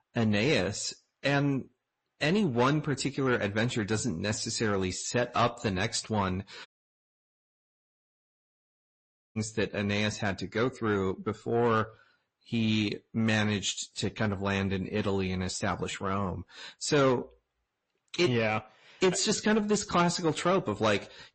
aeneas and any one particular adventure doesn't necessarily set up the next one things that aeneas had to go through before he managed to kind of land in italy and establish rome so it, yeah it's just kind of this classical trope of like